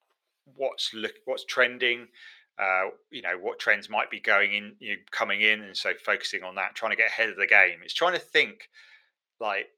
look, what's trending uh, you know what trends might be going in you know, coming in and so focusing on that trying to get ahead of the game it's trying to think like